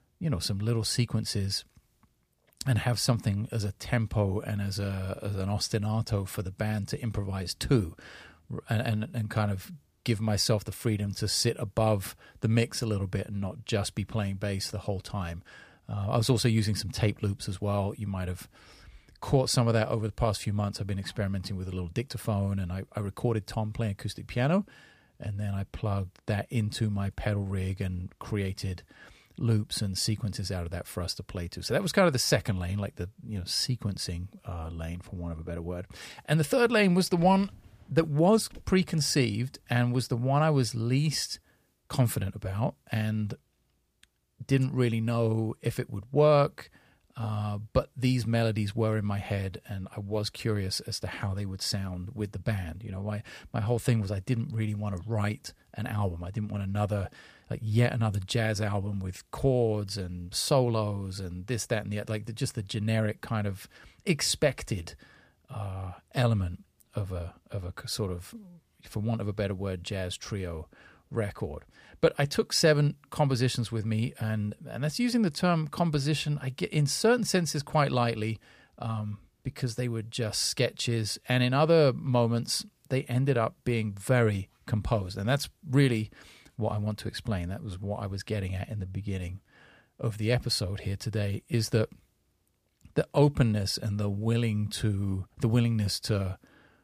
you know, some little sequences. And have something as a tempo and as a as an ostinato for the band to improvise to and, and and kind of give myself the freedom to sit above the mix a little bit and not just be playing bass the whole time. Uh, I was also using some tape loops as well. You might have caught some of that over the past few months. I've been experimenting with a little dictaphone and I, I recorded Tom playing acoustic piano, and then I plugged that into my pedal rig and created loops and sequences out of that for us to play to so that was kind of the second lane like the you know sequencing uh, lane for want of a better word and the third lane was the one that was preconceived and was the one i was least confident about and didn't really know if it would work uh, but these melodies were in my head and i was curious as to how they would sound with the band you know why my whole thing was i didn't really want to write an album i didn't want another like yet another jazz album with chords and solos and this, that, and the other, like the, just the generic kind of expected uh, element of a of a sort of, for want of a better word, jazz trio record. But I took seven compositions with me, and and that's using the term composition. I get in certain senses quite lightly um, because they were just sketches, and in other moments they ended up being very composed, and that's really what I want to explain. That was what I was getting at in the beginning of the episode here today, is that the openness and the willing to the willingness to